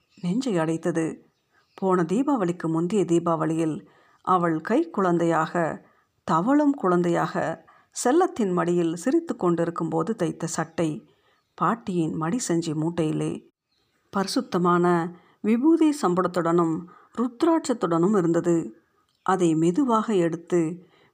நெஞ்சை அடைத்தது போன தீபாவளிக்கு முந்தைய தீபாவளியில் அவள் கை குழந்தையாக தவளும் குழந்தையாக செல்லத்தின் மடியில் சிரித்து கொண்டிருக்கும்போது தைத்த சட்டை பாட்டியின் மடி செஞ்சி மூட்டையிலே பரிசுத்தமான விபூதி சம்பளத்துடனும் ருத்ராட்சத்துடனும் இருந்தது அதை மெதுவாக எடுத்து